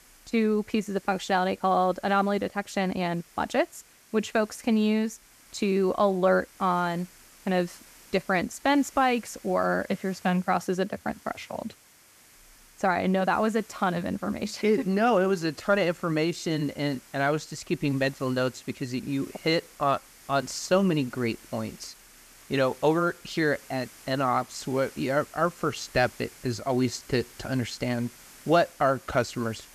two pieces of functionality called anomaly detection and budgets which folks can use to alert on kind of different spend spikes or if your spend crosses a different threshold sorry i know that was a ton of information it, no it was a ton of information and, and i was just keeping mental notes because it, you hit uh, on so many great points you know, over here at Nops, what our, our first step is always to to understand what our